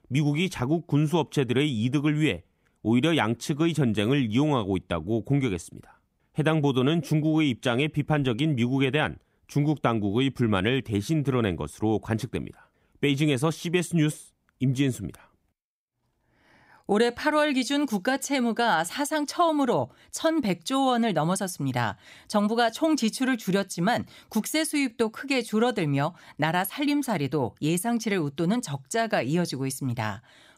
미국이 자국 군수업체들의 이득을 위해 오히려 양측의 전쟁을 이용하고 있다고 공격했습니다. 해당 보도는 중국의 입장에 비판적인 미국에 대한 중국 당국의 불만을 대신 드러낸 것으로 관측됩니다. 베이징에서 CBS 뉴스 임지은수입니다. 올해 8월 기준 국가 채무가 사상 처음으로 1100조 원을 넘어섰습니다. 정부가 총 지출을 줄였지만 국세 수입도 크게 줄어들며 나라 살림살이도 예상치를 웃도는 적자가 이어지고 있습니다.